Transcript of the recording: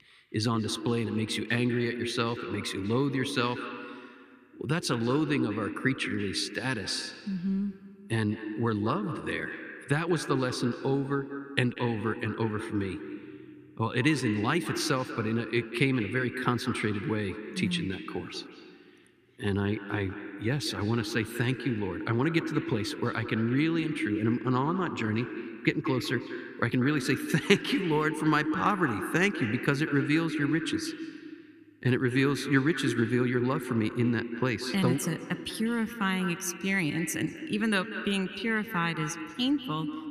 is on display, and it makes you angry at yourself? It makes you loathe yourself. Well, that's a loathing of our creaturely status, mm-hmm. and we're loved there. That was the lesson over and over and over for me. Well, it is in life itself, but in a, it came in a very concentrated way teaching yeah. that course and i i yes i want to say thank you lord i want to get to the place where i can really and truly and i'm on that journey getting closer where i can really say thank you lord for my poverty thank you because it reveals your riches and it reveals your riches reveal your love for me in that place and the, it's a, a purifying experience and even though being purified is painful